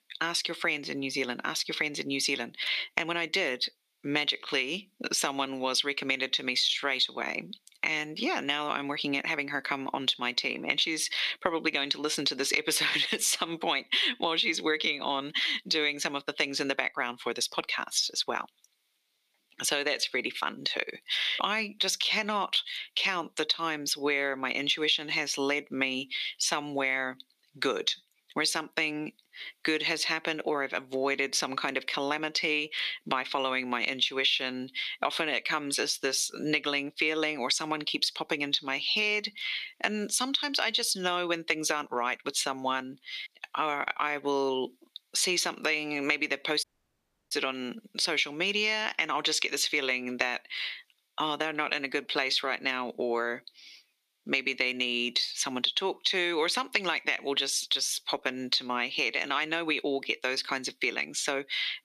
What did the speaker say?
ask your friends in New Zealand, ask your friends in New Zealand. And when I did, magically, someone was recommended to me straight away. And yeah, now I'm working at having her come onto my team. And she's probably going to listen to this episode at some point while she's working on doing some of the things in the background for this podcast as well. So that's really fun too. I just cannot count the times where my intuition has led me somewhere good, where something good has happened or I've avoided some kind of calamity by following my intuition. Often it comes as this niggling feeling or someone keeps popping into my head, and sometimes I just know when things aren't right with someone or I will see something maybe they're posted on social media and i'll just get this feeling that oh they're not in a good place right now or maybe they need someone to talk to or something like that will just just pop into my head and i know we all get those kinds of feelings so